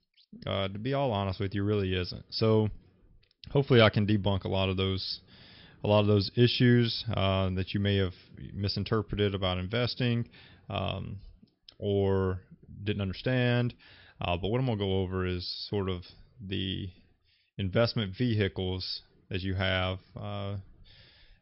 uh, to be all honest with you, really isn't. So, hopefully, I can debunk a lot of those, a lot of those issues uh, that you may have misinterpreted about investing, um, or didn't understand. Uh, but what I'm gonna go over is sort of the investment vehicles that you have uh,